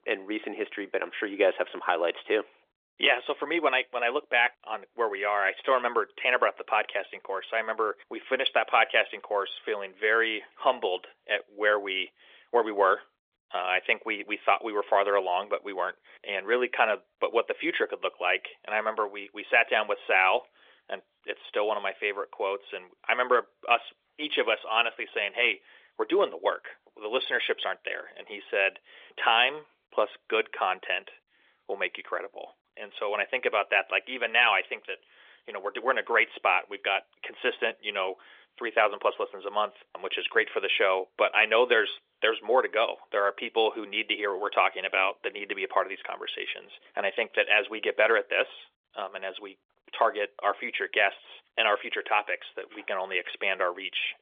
and recent history. But I'm sure you guys have some highlights too. Yeah. So for me, when I when I look back on where we are, I still remember Tanner brought up the podcasting course. I remember we finished that podcasting course feeling very humbled at where we where we were. Uh, I think we we thought we were farther along, but we weren't. And really, kind of, but what the future could look like. And I remember we we sat down with Sal, and it's still one of my favorite quotes. And I remember us each of us honestly saying hey we're doing the work the listenerships aren't there and he said time plus good content will make you credible and so when i think about that like even now i think that you know we're, we're in a great spot we've got consistent you know 3000 plus lessons a month which is great for the show but i know there's there's more to go there are people who need to hear what we're talking about that need to be a part of these conversations and i think that as we get better at this um, and as we target our future guests and our future topics that we can only expand our reach.